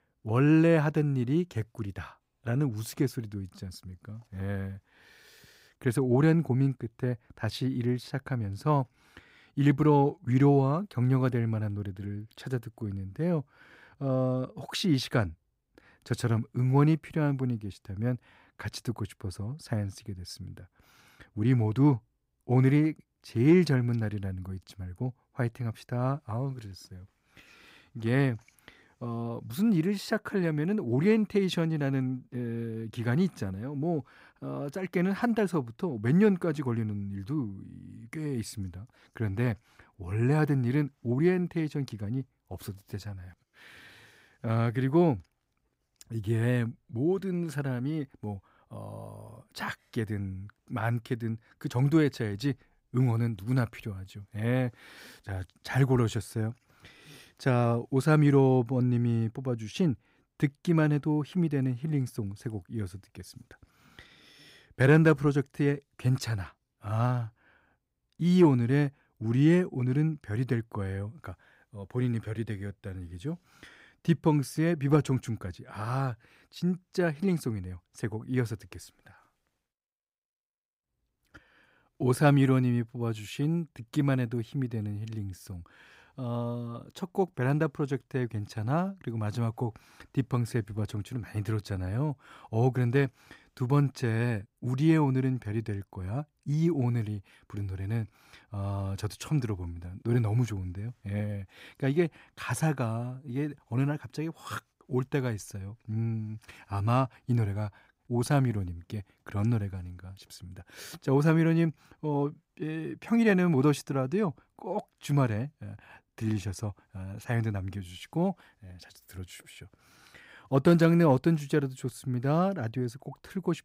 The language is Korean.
원래 하던 일이 개꿀이다라는 우스갯소리도 있지 않습니까? 예. 그래서 오랜 고민 끝에 다시 일을 시작하면서 일부러 위로와 격려가 될 만한 노래들을 찾아 듣고 있는데요. 어 혹시 이 시간 저처럼 응원이 필요한 분이 계시다면 같이 듣고 싶어서 사연 쓰게 됐습니다. 우리 모두 오늘이 제일 젊은 날이라는 거 잊지 말고 화이팅 합시다. 아우 그셨어요 이게 어, 무슨 일을 시작하려면 오리엔테이션이라는 에, 기간이 있잖아요. 뭐 어, 짧게는 한 달서부터 몇 년까지 걸리는 일도 꽤 있습니다. 그런데 원래 하던 일은 오리엔테이션 기간이 없어도 되잖아요. 아 그리고 이게 모든 사람이, 뭐, 어, 작게든, 많게든, 그 정도의 차이지, 응원은 누구나 필요하죠. 예. 자, 잘 고르셨어요. 자, 오삼이로번님이 뽑아주신, 듣기만 해도 힘이 되는 힐링송 세곡 이어서 듣겠습니다. 베란다 프로젝트의 괜찮아. 아, 이 오늘의, 우리의 오늘은 별이 될 거예요. 그러니까, 어, 본인이 별이 되겠다는 얘기죠. 디펑스의 비바 총춤까지아 진짜 힐링송이네요. 세곡 이어서 듣겠습니다. 오삼이로 님이 뽑아 주신 듣기만 해도 힘이 되는 힐링송. 어, 첫곡 베란다 프로젝트의 괜찮아 그리고 마지막 곡 디펑스의 비바 청춘 많이 들었잖아요. 어, 그런데 두 번째 우리의 오늘은 별이 될 거야. 이 오늘이 부른 노래는 어~ 저도 처음 들어봅니다. 노래 너무 좋은데요? 예. 그러니까 이게 가사가 이게 어느 날 갑자기 확올 때가 있어요. 음. 아마 이 노래가 오삼이로님께 그런 노래가 아닌가 싶습니다. 자, 오삼이로님, 평일에는 못 오시더라도요, 꼭 주말에 들리셔서 사연도 남겨주시고, 자주 들어주십시오. 어떤 장르, 어떤 주제라도 좋습니다. 라디오에서 꼭 틀고